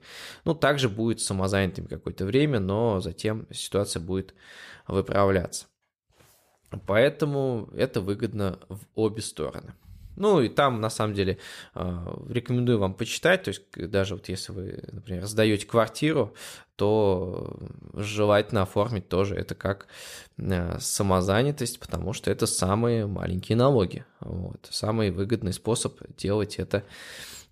ну, также будет с самозанятыми какое-то время, но затем ситуация будет выправляться. Поэтому это выгодно в обе стороны. Ну и там, на самом деле, рекомендую вам почитать. То есть даже вот если вы, например, сдаёте квартиру, то желательно оформить тоже это как самозанятость, потому что это самые маленькие налоги. Вот, самый выгодный способ делать это